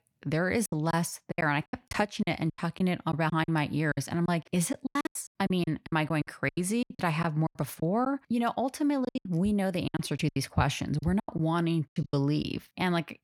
There is less there. And I kept touching it and tucking it behind my ears. And I'm like, is it less? I mean, am I going crazy? Did I have more before? You know, ultimately, we know the answer to these questions. We're not wanting to believe. And like,